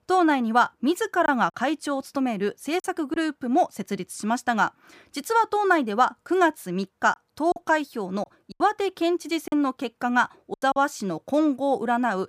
党内には自らが会長を務める政策グループも設立しましたが実は党内では9月3日投開票の岩手県知事選の結果が小沢氏の今後を占う